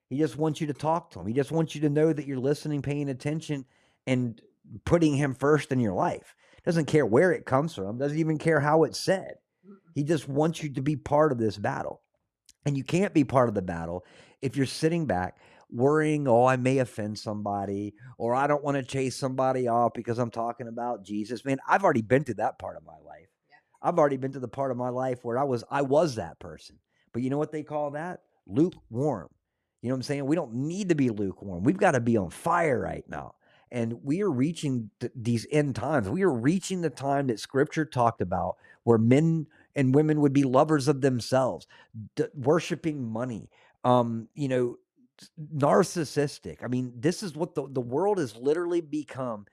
he just wants you to talk to him he just wants you to know that you're listening paying attention and putting him first in your life he doesn't care where it comes from he doesn't even care how it's said he just wants you to be part of this battle. And you can't be part of the battle if you're sitting back worrying, "Oh, I may offend somebody," or "I don't want to chase somebody off" because I'm talking about Jesus. Man, I've already been to that part of my life. Yeah. I've already been to the part of my life where I was I was that person. But you know what they call that? Lukewarm. You know what I'm saying? We don't need to be lukewarm. We've got to be on fire right now. And we are reaching th- these end times. We are reaching the time that scripture talked about where men and women would be lovers of themselves, d- worshiping money. Um, you know, t- narcissistic. I mean, this is what the, the world has literally become.